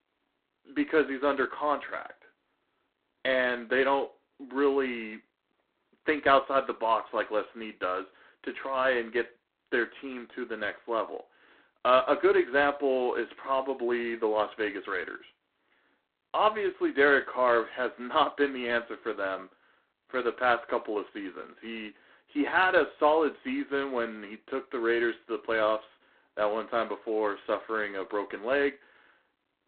because he's under contract and they don't really Think outside the box like Les Snead does to try and get their team to the next level. Uh, a good example is probably the Las Vegas Raiders. Obviously, Derek Carr has not been the answer for them for the past couple of seasons. He he had a solid season when he took the Raiders to the playoffs that one time before suffering a broken leg.